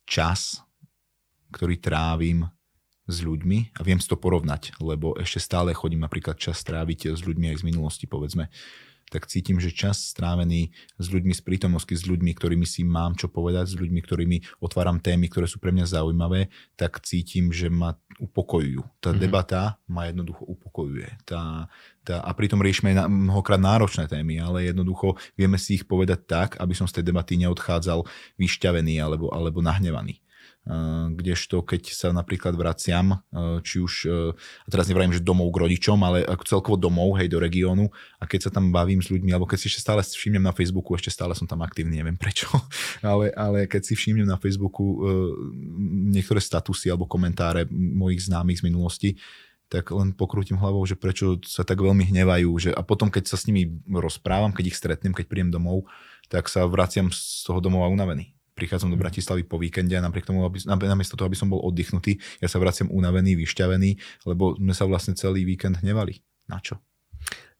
čas, ktorý trávim s ľuďmi, a viem si to porovnať, lebo ešte stále chodím napríklad čas tráviť s ľuďmi aj z minulosti, povedzme tak cítim, že čas strávený s ľuďmi z prítomnosti, s ľuďmi, ktorými si mám čo povedať, s ľuďmi, ktorými otváram témy, ktoré sú pre mňa zaujímavé, tak cítim, že ma upokojujú. Tá debata ma jednoducho upokojuje. Tá, tá, a pritom riešme mnohokrát náročné témy, ale jednoducho vieme si ich povedať tak, aby som z tej debaty neodchádzal vyšťavený alebo, alebo nahnevaný. Uh, kdežto keď sa napríklad vraciam, uh, či už, uh, teraz nevrátim, že domov k rodičom, ale celkovo domov, hej, do regiónu a keď sa tam bavím s ľuďmi, alebo keď si ešte stále všimnem na Facebooku, ešte stále som tam aktívny, neviem prečo, ale, ale keď si všimnem na Facebooku uh, niektoré statusy alebo komentáre mojich známych z minulosti, tak len pokrútim hlavou, že prečo sa tak veľmi hnevajú. Že... A potom, keď sa s nimi rozprávam, keď ich stretnem, keď príjem domov, tak sa vraciam z toho domova unavený prichádzam do Bratislavy po víkende a napriek tomu, aby, namiesto toho, aby som bol oddychnutý, ja sa vraciam unavený, vyšťavený, lebo sme sa vlastne celý víkend hnevali. Na čo?